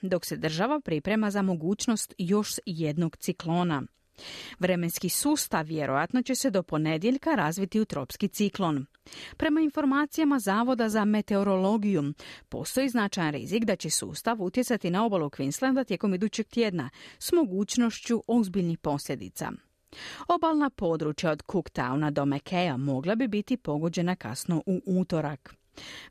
dok se država priprema za mogućnost još jednog ciklona. Vremenski sustav vjerojatno će se do ponedjeljka razviti u tropski ciklon. Prema informacijama Zavoda za meteorologiju, postoji značajan rizik da će sustav utjecati na obalu Queenslanda tijekom idućeg tjedna s mogućnošću ozbiljnih posljedica. Obalna područja od Cooktowna do Mackeia mogla bi biti pogođena kasno u utorak.